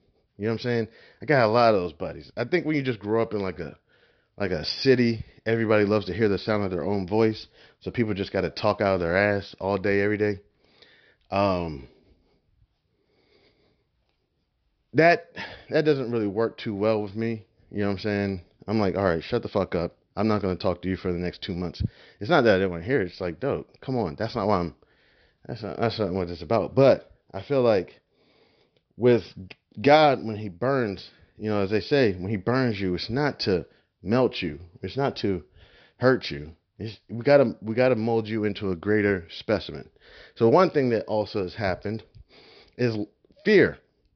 You know what I'm saying? I got a lot of those buddies. I think when you just grow up in like a like a city, everybody loves to hear the sound of their own voice. So people just got to talk out of their ass all day, every day. Um, that that doesn't really work too well with me. You know what I'm saying? I'm like, all right, shut the fuck up. I'm not going to talk to you for the next two months. It's not that I do not want to hear it. It's like, dope. come on. That's not why I'm, that's not, that's not what it's about. But I feel like with God, when he burns, you know, as they say, when he burns you, it's not to melt you. It's not to hurt you. It's, we got to, we got to mold you into a greater specimen. So one thing that also has happened is fear.